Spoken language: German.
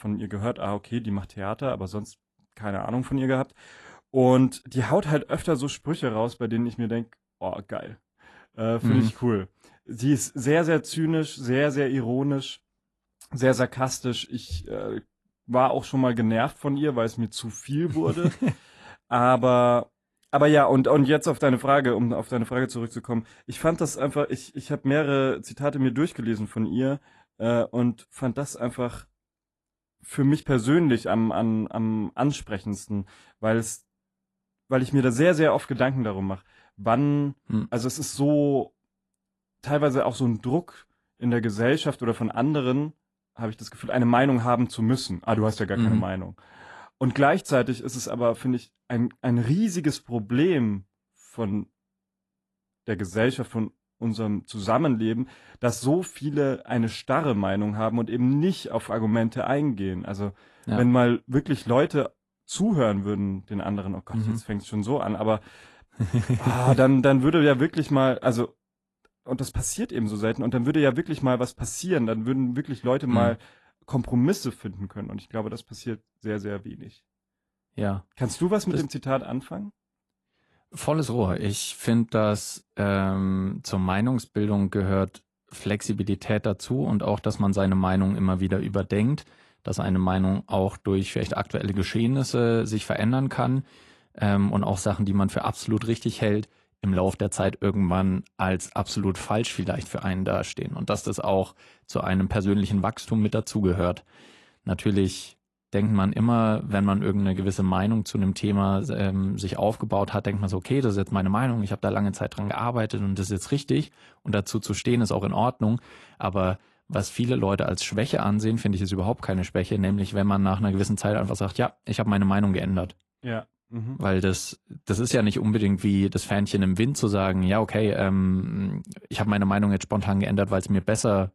ihr gehört, ah, okay, die macht Theater, aber sonst keine Ahnung von ihr gehabt. Und die haut halt öfter so Sprüche raus, bei denen ich mir denke, oh, geil. Äh, Finde mhm. ich cool. Sie ist sehr, sehr zynisch, sehr, sehr ironisch, sehr sarkastisch. Ich äh, war auch schon mal genervt von ihr, weil es mir zu viel wurde. aber, aber ja, und, und jetzt auf deine Frage, um auf deine Frage zurückzukommen, ich fand das einfach, ich, ich habe mehrere Zitate mir durchgelesen von ihr äh, und fand das einfach für mich persönlich am, am, am ansprechendsten, weil es, weil ich mir da sehr, sehr oft Gedanken darum mache. Wann, hm. also es ist so teilweise auch so ein Druck in der Gesellschaft oder von anderen, habe ich das Gefühl, eine Meinung haben zu müssen. Ah, du hast ja gar mhm. keine Meinung. Und gleichzeitig ist es aber, finde ich, ein, ein riesiges Problem von der Gesellschaft, von unserem Zusammenleben, dass so viele eine starre Meinung haben und eben nicht auf Argumente eingehen. Also, ja. wenn mal wirklich Leute zuhören würden, den anderen, oh Gott, mhm. jetzt fängt es schon so an, aber oh, dann, dann würde ja wirklich mal, also. Und das passiert eben so selten. Und dann würde ja wirklich mal was passieren. Dann würden wirklich Leute mal mhm. Kompromisse finden können. Und ich glaube, das passiert sehr, sehr wenig. Ja. Kannst du was mit das dem Zitat anfangen? Volles Rohr. Ich finde, dass ähm, zur Meinungsbildung gehört Flexibilität dazu und auch, dass man seine Meinung immer wieder überdenkt, dass eine Meinung auch durch vielleicht aktuelle Geschehnisse sich verändern kann ähm, und auch Sachen, die man für absolut richtig hält. Im Lauf der Zeit irgendwann als absolut falsch vielleicht für einen dastehen und dass das auch zu einem persönlichen Wachstum mit dazugehört. Natürlich denkt man immer, wenn man irgendeine gewisse Meinung zu einem Thema ähm, sich aufgebaut hat, denkt man so, okay, das ist jetzt meine Meinung, ich habe da lange Zeit dran gearbeitet und das ist jetzt richtig und dazu zu stehen, ist auch in Ordnung. Aber was viele Leute als Schwäche ansehen, finde ich, ist überhaupt keine Schwäche, nämlich wenn man nach einer gewissen Zeit einfach sagt: Ja, ich habe meine Meinung geändert. Ja. Mhm. Weil das das ist ja nicht unbedingt wie das Fähnchen im Wind zu sagen, ja, okay, ähm, ich habe meine Meinung jetzt spontan geändert, weil es mir besser